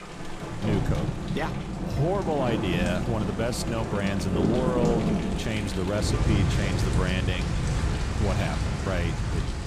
New Coke. Yeah horrible idea one of the best known brands in the world changed the recipe changed the branding what happened right it